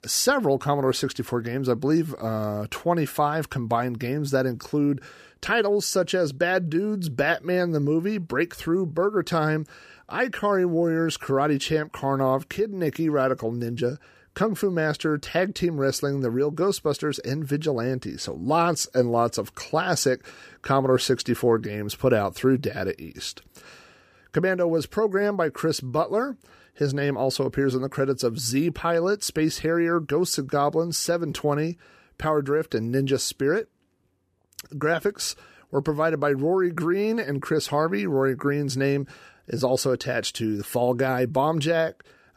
several commodore 64 games i believe uh, 25 combined games that include titles such as bad dudes batman the movie breakthrough burger time ikari warriors karate champ karnov kid nikki radical ninja kung fu master tag team wrestling the real ghostbusters and vigilante so lots and lots of classic commodore 64 games put out through data east Commando was programmed by Chris Butler. His name also appears in the credits of Z Pilot, Space Harrier, Ghosts of Goblins, Seven Twenty, Power Drift, and Ninja Spirit. The graphics were provided by Rory Green and Chris Harvey. Rory Green's name is also attached to the Fall Guy, Bomb Jack.